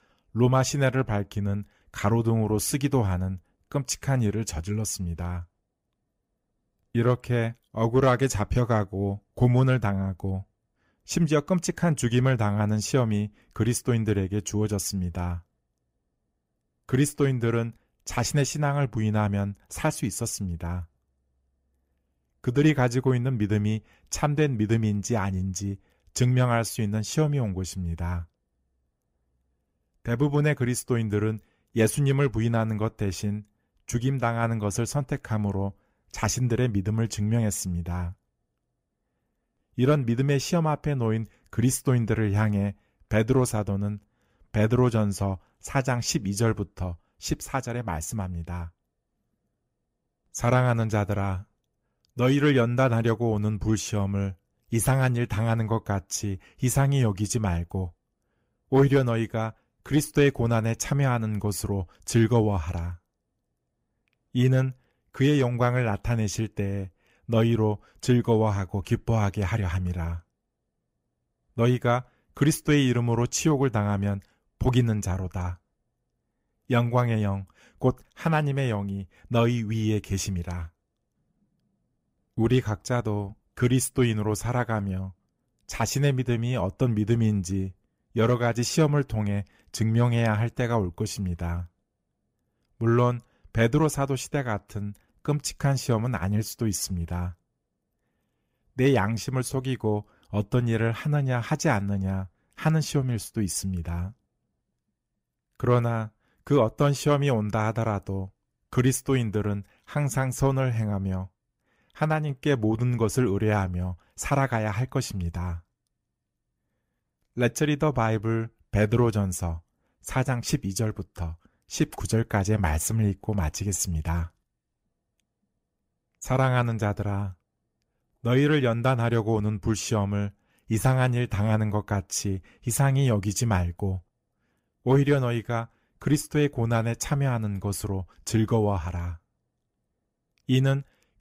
로마 시내를 밝히는 가로등으로 쓰기도 하는 끔찍한 일을 저질렀습니다. 이렇게 억울하게 잡혀가고 고문을 당하고 심지어 끔찍한 죽임을 당하는 시험이 그리스도인들에게 주어졌습니다. 그리스도인들은 자신의 신앙을 부인하면 살수 있었습니다. 그들이 가지고 있는 믿음이 참된 믿음인지 아닌지 증명할 수 있는 시험이 온 것입니다. 대부분의 그리스도인들은 예수님을 부인하는 것 대신 죽임 당하는 것을 선택함으로 자신들의 믿음을 증명했습니다. 이런 믿음의 시험 앞에 놓인 그리스도인들을 향해 베드로 사도는 베드로전서 4장 12절부터. 14절에 말씀합니다. 사랑하는 자들아, 너희를 연단하려고 오는 불시험을 이상한 일 당하는 것 같이 이상히 여기지 말고, 오히려 너희가 그리스도의 고난에 참여하는 것으로 즐거워하라. 이는 그의 영광을 나타내실 때에 너희로 즐거워하고 기뻐하게 하려 함이라. 너희가 그리스도의 이름으로 치욕을 당하면 복 있는 자로다. 영광의 영, 곧 하나님의 영이 너희 위에 계심이라. 우리 각자도 그리스도인으로 살아가며 자신의 믿음이 어떤 믿음인지 여러가지 시험을 통해 증명해야 할 때가 올 것입니다. 물론 베드로 사도 시대 같은 끔찍한 시험은 아닐 수도 있습니다. 내 양심을 속이고 어떤 일을 하느냐 하지 않느냐 하는 시험일 수도 있습니다. 그러나 그 어떤 시험이 온다 하더라도 그리스도인들은 항상 선을 행하며 하나님께 모든 것을 의뢰하며 살아가야 할 것입니다. 레츠리더 바이블 베드로 전서 4장 12절부터 19절까지의 말씀을 읽고 마치겠습니다. 사랑하는 자들아 너희를 연단하려고 오는 불시험을 이상한 일 당하는 것 같이 이상히 여기지 말고 오히려 너희가 그리스도의 고난에 참여하는 것으로 즐거워하라. 이는